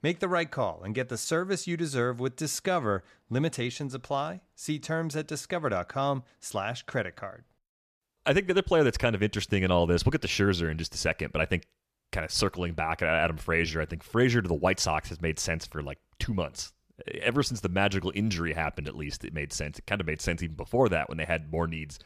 Make the right call and get the service you deserve with Discover. Limitations apply. See terms at discover.com/slash credit card. I think the other player that's kind of interesting in all this, we'll get to Scherzer in just a second, but I think kind of circling back at Adam Frazier, I think Frazier to the White Sox has made sense for like two months. Ever since the magical injury happened, at least, it made sense. It kind of made sense even before that when they had more needs